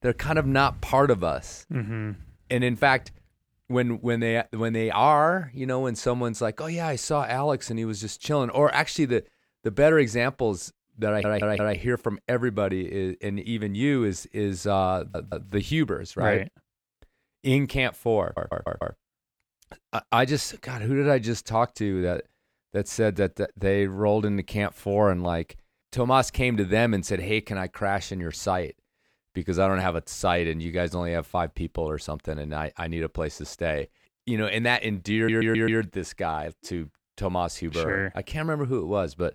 kind of not part of us, mm-hmm. and in fact, when when they when they are, you know, when someone's like, "Oh yeah, I saw Alex and he was just chilling," or actually the the better examples that I hear from everybody is, and even you is is uh, the Hubers right? right in Camp Four. I, I just God, who did I just talk to that that said that, that they rolled into Camp Four and like tomás came to them and said hey can i crash in your site because i don't have a site and you guys only have five people or something and i, I need a place to stay you know and that endeared this guy to tomás huber sure. i can't remember who it was but